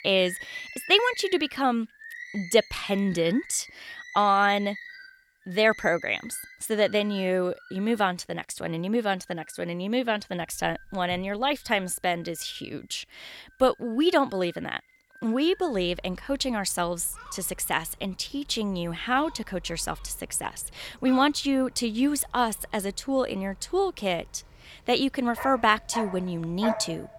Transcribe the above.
is, is they want you to become dependent on their programs so that then you you move on to the next one and you move on to the next one and you move on to the next one and your lifetime spend is huge but we don't believe in that we believe in coaching ourselves to success and teaching you how to coach yourself to success we want you to use us as a tool in your toolkit that you can refer back to when you need to